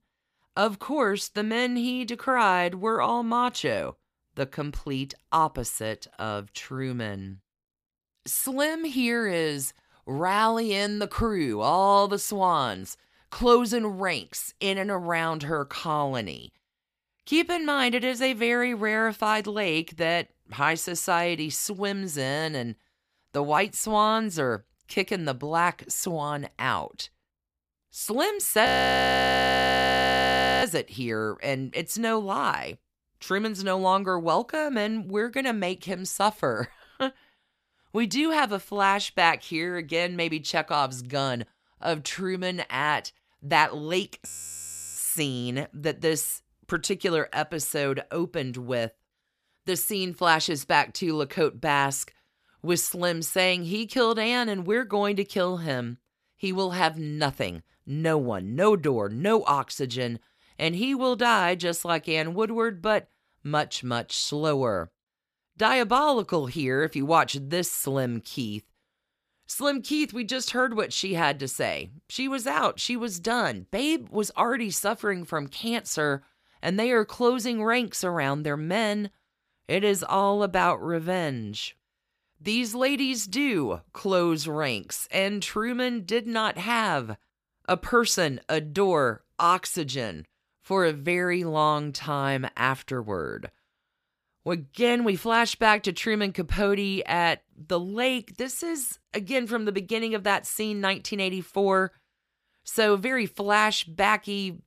Of course, the men he decried were all macho, the complete opposite of Truman. Slim here is rallying the crew, all the swans, closing ranks in and around her colony. Keep in mind, it is a very rarefied lake that high society swims in, and the white swans are kicking the black swan out. Slim says it here and it's no lie. Truman's no longer welcome and we're going to make him suffer. we do have a flashback here again maybe Chekhov's gun of Truman at that lake scene that this particular episode opened with. The scene flashes back to Lacote Basque with Slim saying he killed Ann and we're going to kill him. He will have nothing, no one, no door, no oxygen and he will die just like ann woodward but much much slower diabolical here if you watch this slim keith slim keith we just heard what she had to say she was out she was done babe was already suffering from cancer and they are closing ranks around their men it is all about revenge these ladies do close ranks and truman did not have a person adore oxygen for a very long time afterward. Again, we flash back to Truman Capote at the lake. This is, again, from the beginning of that scene, 1984. So, very flashbacky,